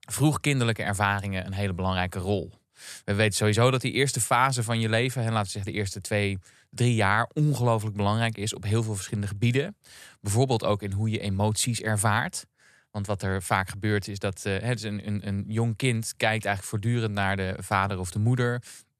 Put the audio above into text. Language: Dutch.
vroegkindelijke ervaringen een hele belangrijke rol. We weten sowieso dat die eerste fase van je leven... laten we zeggen de eerste twee, drie jaar... ongelooflijk belangrijk is op heel veel verschillende gebieden. Bijvoorbeeld ook in hoe je emoties ervaart... Want wat er vaak gebeurt is dat uh, een, een, een jong kind kijkt eigenlijk voortdurend naar de vader of de moeder,